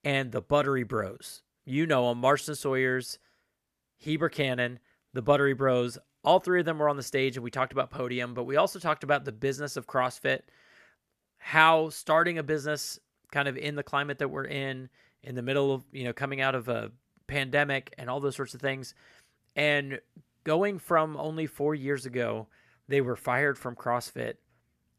and the Buttery Bros. You know them, Marston Sawyer's Heber Cannon, the buttery bros, all three of them were on the stage and we talked about podium, but we also talked about the business of CrossFit, how starting a business kind of in the climate that we're in, in the middle of, you know, coming out of a pandemic and all those sorts of things and going from only four years ago, they were fired from CrossFit